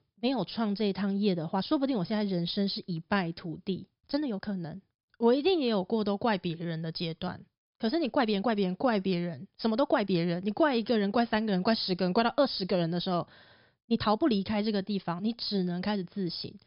没有创这一趟业的话，说不定我现在人生是一败涂地，真的有可能。我一定也有过都怪别人的阶段。可是你怪别人，怪别人，怪别人，什么都怪别人。你怪一个人，怪三个人，怪十个人，怪到二十个人的时候，你逃不离开这个地方，你只能开始自省